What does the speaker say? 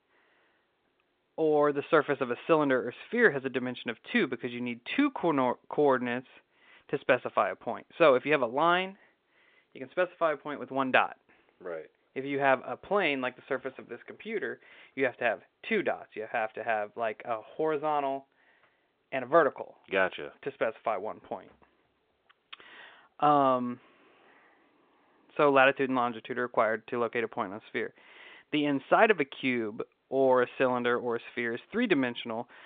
or the surface of a cylinder or sphere has a dimension of two because you need two coordinates to specify a point. So if you have a line, you can specify a point with one dot. Right. If you have a plane like the surface of this computer, you have to have two dots. You have to have like a horizontal and a vertical. Gotcha. To specify one point. Um, so latitude and longitude are required to locate a point on a sphere. The inside of a cube. Or a cylinder or a sphere is three-dimensional